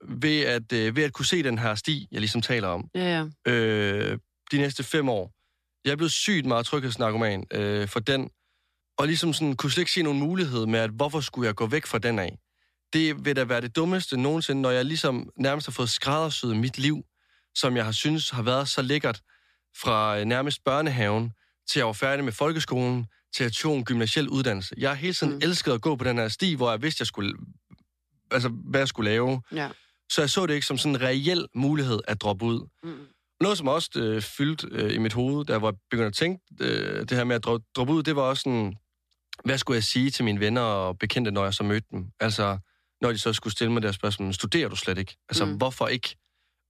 Ved at, øh, ved at kunne se den her sti, jeg ligesom taler om, ja, ja. Øh, de næste fem år. Jeg er blevet sygt meget tryghedsnarkoman øh, for den. Og ligesom sådan, kunne slet ikke se nogen mulighed med, at hvorfor skulle jeg gå væk fra den af. Det vil da være det dummeste nogensinde, når jeg ligesom nærmest har fået skræddersyet mit liv, som jeg har synes har været så lækkert, fra nærmest børnehaven, til at være færdig med folkeskolen, til at tjene en gymnasiel uddannelse. Jeg har hele tiden mm. elsket at gå på den her sti, hvor jeg vidste, jeg skulle, altså, hvad jeg skulle lave. Ja. Så jeg så det ikke som sådan en reel mulighed at droppe ud. Mm. Noget, som også øh, fyldt øh, i mit hoved, da jeg begyndte at tænke øh, det her med at droppe, droppe ud, det var også sådan, hvad skulle jeg sige til mine venner og bekendte, når jeg så mødte dem? Altså, når de så skulle stille mig deres spørgsmål, studerer du slet ikke? Altså, mm. hvorfor ikke?